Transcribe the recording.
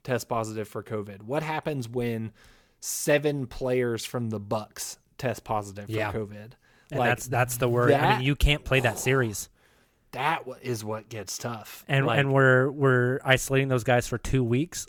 tests positive for covid what happens when seven players from the bucks test positive yeah. for covid like, that's, that's the word that, i mean you can't play that series that is what gets tough. And like, and we're we're isolating those guys for 2 weeks,